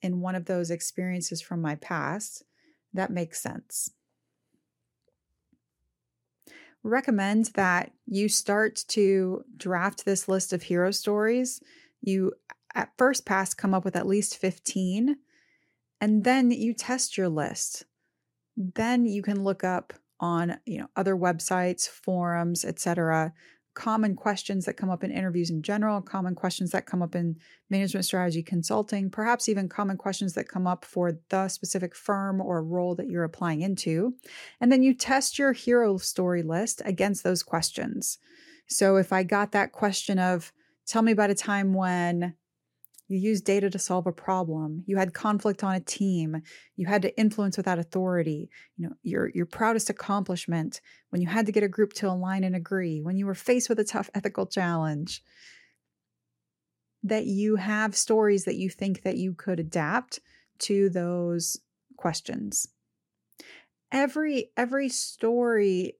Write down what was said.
in one of those experiences from my past that makes sense. Recommend that you start to draft this list of hero stories. You, at first pass, come up with at least 15, and then you test your list then you can look up on you know other websites forums et cetera common questions that come up in interviews in general common questions that come up in management strategy consulting perhaps even common questions that come up for the specific firm or role that you're applying into and then you test your hero story list against those questions so if i got that question of tell me about a time when you used data to solve a problem you had conflict on a team you had to influence without authority you know your, your proudest accomplishment when you had to get a group to align and agree when you were faced with a tough ethical challenge that you have stories that you think that you could adapt to those questions every every story